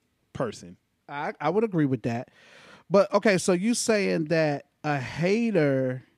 person i I would agree with that, but okay, so you saying that a hater